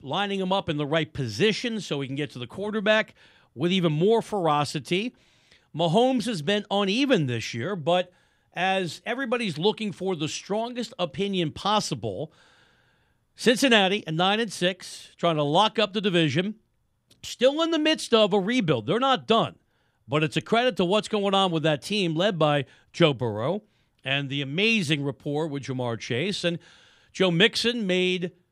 lining him up in the right position so he can get to the quarterback with even more ferocity. Mahomes has been uneven this year, but as everybody's looking for the strongest opinion possible, Cincinnati at nine and six, trying to lock up the division, still in the midst of a rebuild. They're not done. But it's a credit to what's going on with that team led by Joe Burrow and the amazing rapport with Jamar Chase. And Joe Mixon made